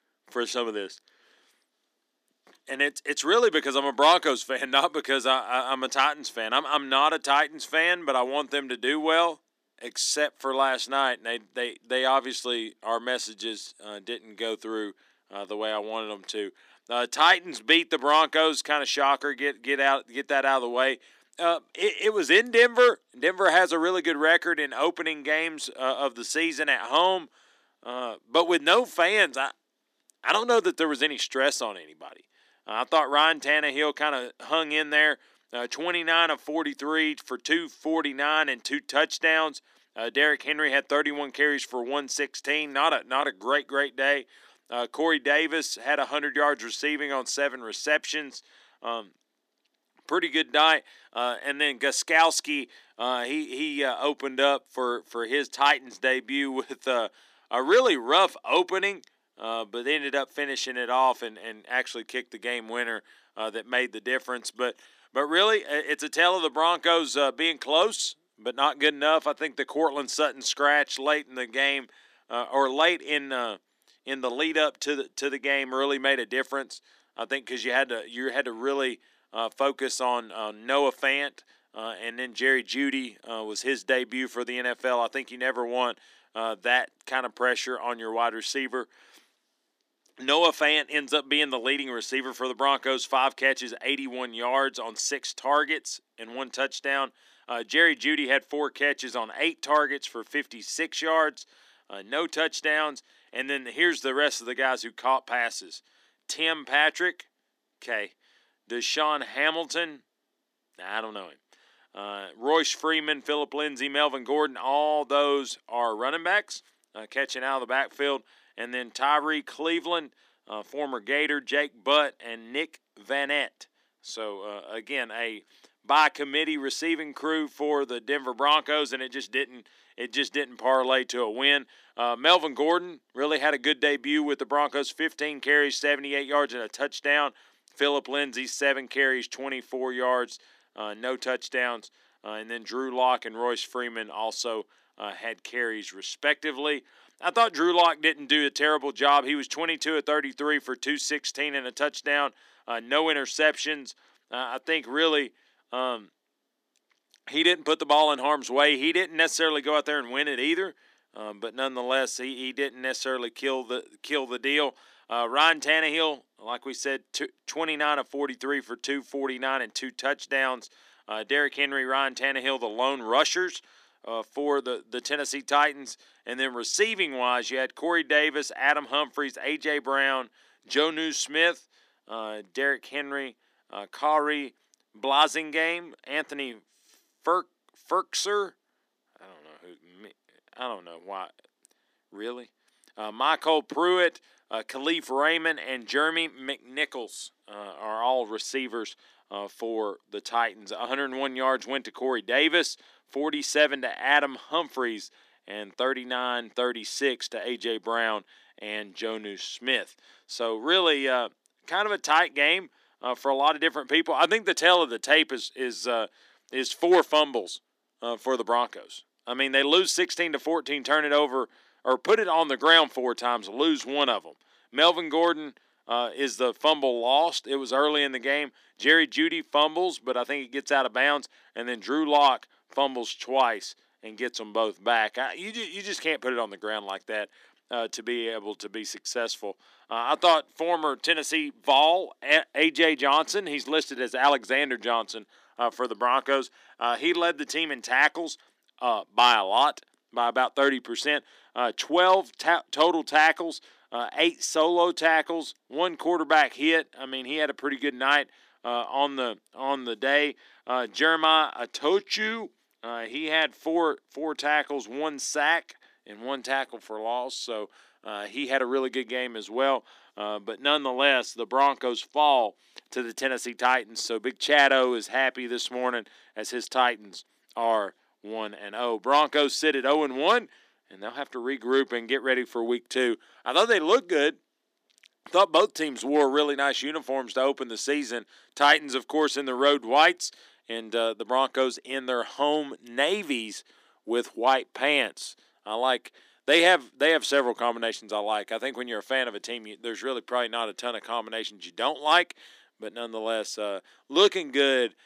for some of this. And it's it's really because I'm a Broncos fan, not because I, I I'm a Titans fan. I'm, I'm not a Titans fan, but I want them to do well. Except for last night, and they they they obviously our messages uh, didn't go through uh, the way I wanted them to. Uh, Titans beat the Broncos, kind of shocker. Get get out get that out of the way. Uh, it, it was in Denver. Denver has a really good record in opening games uh, of the season at home, uh, but with no fans, I I don't know that there was any stress on anybody. Uh, I thought Ryan Tannehill kind of hung in there, uh, 29 of 43 for 249 and two touchdowns. Uh, Derrick Henry had 31 carries for 116. Not a not a great great day. Uh, Corey Davis had 100 yards receiving on seven receptions. Um, pretty good night. Uh, and then Gaskowski, uh, he he uh, opened up for for his Titans debut with uh, a really rough opening. Uh, but they ended up finishing it off and, and actually kicked the game winner uh, that made the difference. But, but really, it's a tale of the Broncos uh, being close, but not good enough. I think the Cortland Sutton scratch late in the game uh, or late in, uh, in the lead up to the, to the game really made a difference. I think because you had to, you had to really uh, focus on uh, Noah Fant uh, and then Jerry Judy uh, was his debut for the NFL. I think you never want uh, that kind of pressure on your wide receiver. Noah Fant ends up being the leading receiver for the Broncos. Five catches, 81 yards on six targets and one touchdown. Uh, Jerry Judy had four catches on eight targets for 56 yards, uh, no touchdowns. And then here's the rest of the guys who caught passes. Tim Patrick. Okay. Deshaun Hamilton. I don't know him. Uh, Royce Freeman, Philip Lindsey, Melvin Gordon, all those are running backs uh, catching out of the backfield. And then Tyree Cleveland, uh, former Gator Jake Butt, and Nick Vanette. So uh, again, a by-committee receiving crew for the Denver Broncos, and it just didn't it just didn't parlay to a win. Uh, Melvin Gordon really had a good debut with the Broncos: 15 carries, 78 yards, and a touchdown. Philip Lindsay, seven carries, 24 yards, uh, no touchdowns, uh, and then Drew Locke and Royce Freeman also uh, had carries respectively. I thought Drew Locke didn't do a terrible job. He was 22 of 33 for 216 and a touchdown, uh, no interceptions. Uh, I think really um, he didn't put the ball in harm's way. He didn't necessarily go out there and win it either, um, but nonetheless, he, he didn't necessarily kill the kill the deal. Uh, Ryan Tannehill, like we said, two, 29 of 43 for 249 and two touchdowns. Uh, Derrick Henry, Ryan Tannehill, the lone rushers. Uh, for the, the Tennessee Titans. And then receiving wise, you had Corey Davis, Adam Humphreys, A.J. Brown, Joe New Smith, uh Derek Henry, uh, Kari Blasingame, Anthony Ferkser. I don't know who. I don't know why. Really? Uh, Michael Pruitt, uh, Khalif Raymond, and Jeremy McNichols uh, are all receivers. Uh, for the Titans, 101 yards went to Corey Davis, 47 to Adam Humphreys, and 39, 36 to AJ Brown and Jonu Smith. So really, uh, kind of a tight game uh, for a lot of different people. I think the tale of the tape is is uh, is four fumbles uh, for the Broncos. I mean, they lose 16 to 14, turn it over or put it on the ground four times, lose one of them. Melvin Gordon. Uh, is the fumble lost? It was early in the game. Jerry Judy fumbles, but I think it gets out of bounds. And then Drew Locke fumbles twice and gets them both back. I, you, you just can't put it on the ground like that uh, to be able to be successful. Uh, I thought former Tennessee VAL, AJ a- Johnson, he's listed as Alexander Johnson uh, for the Broncos. Uh, he led the team in tackles uh, by a lot, by about 30%. Uh, 12 ta- total tackles. Uh, eight solo tackles, one quarterback hit. I mean, he had a pretty good night uh, on the on the day. Uh, Jeremiah Atochu, uh, he had four four tackles, one sack, and one tackle for loss. So uh, he had a really good game as well. Uh, but nonetheless, the Broncos fall to the Tennessee Titans. So Big Chadow is happy this morning as his Titans are one and oh. Broncos sit at 0-1. And they'll have to regroup and get ready for week two. I thought they looked good. Thought both teams wore really nice uniforms to open the season. Titans, of course, in the road whites, and uh, the Broncos in their home navies with white pants. I like. They have they have several combinations I like. I think when you're a fan of a team, there's really probably not a ton of combinations you don't like. But nonetheless, uh, looking good.